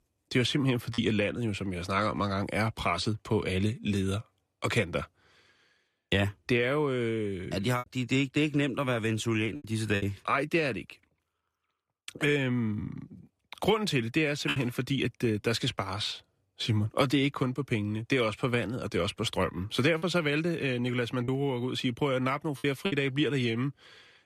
Det var simpelthen fordi at landet jo, som jeg snakker om mange gange, er presset på alle leder og kanter. Ja, det er jo øh, ja, de det de, de, de er ikke det ikke nemt at være venezuelaner disse dage. Nej, det er det ikke. Ja. Øhm, grunden grund til det er simpelthen fordi at øh, der skal spares. Simon. Og det er ikke kun på pengene. Det er også på vandet, og det er også på strømmen. Så derfor så valgte øh, Nicolas Manduro at gå ud og sige, prøv at nappe nogle flere fridage, bliv derhjemme,